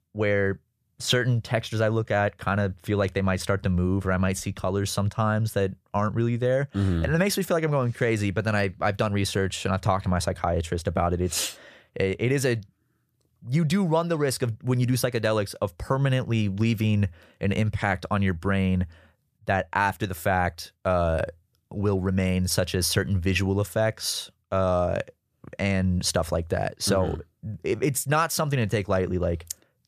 where certain textures i look at kind of feel like they might start to move or i might see colors sometimes that aren't really there mm-hmm. and it makes me feel like i'm going crazy but then i i've done research and i've talked to my psychiatrist about it it's it, it is a you do run the risk of when you do psychedelics of permanently leaving an impact on your brain that, after the fact, uh, will remain, such as certain visual effects, uh, and stuff like that. So mm-hmm. it, it's not something to take lightly, like,